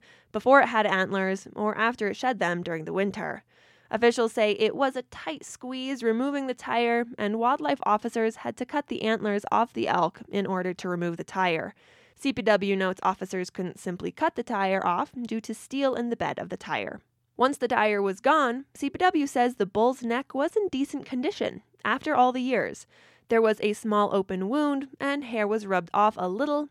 before it had antlers, or after it shed them during the winter. Officials say it was a tight squeeze removing the tire, and wildlife officers had to cut the antlers off the elk in order to remove the tire. CPW notes officers couldn't simply cut the tire off due to steel in the bed of the tire. Once the dyer was gone, CPW says the bull's neck was in decent condition after all the years. There was a small open wound and hair was rubbed off a little,